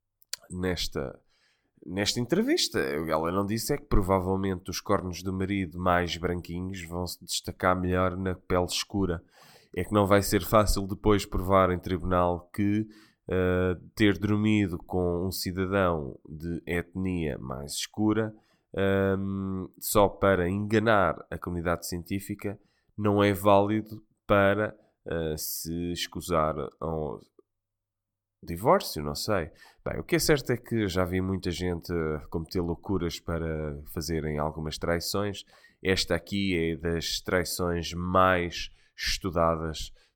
nesta, nesta entrevista. Ela não disse, é que provavelmente os cornos do marido mais branquinhos vão se destacar melhor na pele escura. É que não vai ser fácil depois provar em tribunal que uh, ter dormido com um cidadão de etnia mais escura uh, só para enganar a comunidade científica não é válido para a se escusar um ao... divórcio não sei bem o que é certo é que já vi muita gente cometer loucuras para fazerem algumas traições esta aqui é das traições mais estudadas